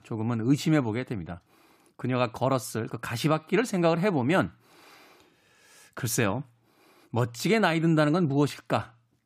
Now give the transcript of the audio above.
조금은 의심해 보게 됩니다. 그녀가 걸었을 그 가시밭길을 생각을 해보면 글쎄요 멋지게 나이 든다는 건 무엇일까